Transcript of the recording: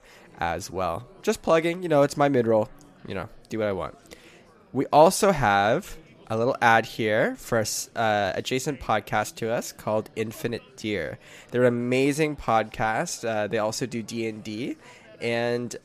as well. Just plugging, you know, it's my mid-roll. You know, do what I want. We also have a little ad here for an uh, adjacent podcast to us called infinite deer they're an amazing podcast uh, they also do d&d and